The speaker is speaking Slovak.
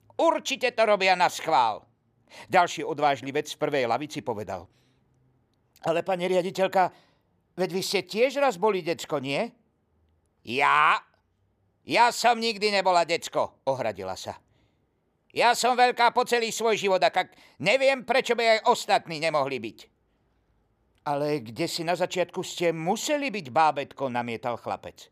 určite to robia na schvál. Ďalší odvážny vec z prvej lavici povedal. Ale, pani riaditeľka, ved, vy ste tiež raz boli, decko, nie? Ja? Ja som nikdy nebola, decko, ohradila sa. Ja som veľká po celý svoj život, tak neviem, prečo by aj ostatní nemohli byť. Ale kde si na začiatku ste museli byť, bábetko, namietal chlapec.